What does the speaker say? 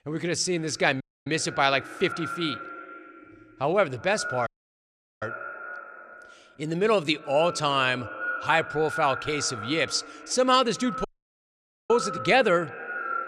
and we could have seen this guy miss it by like 50 feet. However, the best part, in the middle of the all-time high profile case of Yips, somehow this dude pulls it together